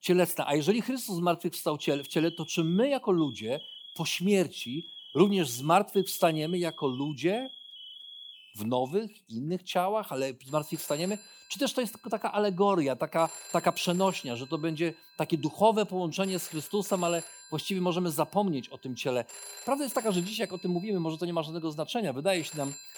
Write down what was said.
cielesne? A jeżeli Chrystus zmartwychwstał w ciele, to czy my jako ludzie po śmierci również wstaniemy jako ludzie w nowych, innych ciałach, ale wstaniemy? Czy też to jest tylko taka alegoria, taka, taka przenośnia, że to będzie takie duchowe połączenie z Chrystusem, ale właściwie możemy zapomnieć o tym ciele? Prawda jest taka, że dziś jak o tym mówimy, może to nie ma żadnego znaczenia, wydaje się nam,